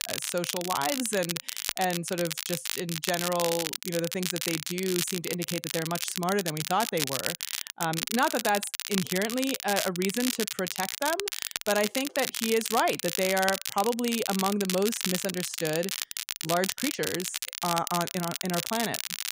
uh, social lives, and and sort of just in general, you know, the things that they do seem to indicate that they're much smarter than we thought they were. Um, not that that's inherently a, a reason to protect them, but I think that he is right that they are probably among the most misunderstood large creatures uh, on in our, in our planet.